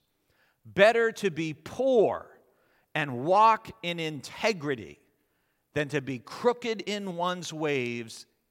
Better to be poor and walk in integrity. Than to be crooked in one's ways,